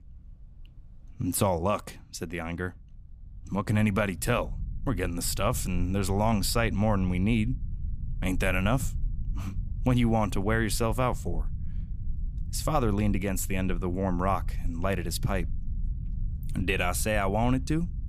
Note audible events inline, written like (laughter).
It's all luck, said the younger. What can anybody tell? We're getting the stuff, and there's a long sight more than we need. Ain't that enough? (laughs) what you want to wear yourself out for? His father leaned against the end of the warm rock and lighted his pipe. Did I say I wanted to?